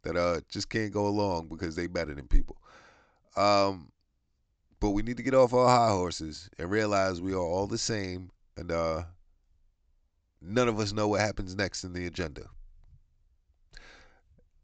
that uh, just can't go along because they better than people um, but we need to get off our high horses and realize we are all the same and uh, none of us know what happens next in the agenda,